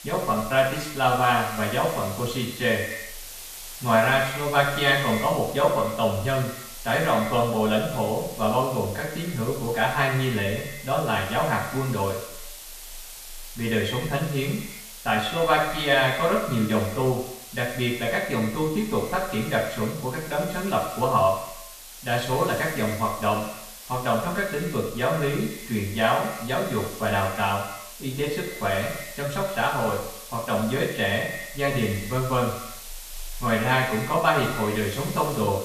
giáo phận Bratislava và giáo phận Kosice. Ngoài ra, Slovakia còn có một giáo phận tổng nhân, trải rộng toàn bộ lãnh thổ và bao gồm các tín hữu của cả hai nghi lễ, đó là giáo hạt quân đội về đời sống thánh hiến. Tại Slovakia có rất nhiều dòng tu, đặc biệt là các dòng tu tiếp tục phát triển đặc sủng của các đấng sáng lập của họ. Đa số là các dòng hoạt động, hoạt động trong các lĩnh vực giáo lý, truyền giáo, giáo dục và đào tạo, y tế sức khỏe, chăm sóc xã hội, hoạt động giới trẻ, gia đình, vân vân. Ngoài ra cũng có ba hiệp hội đời sống tông đồ.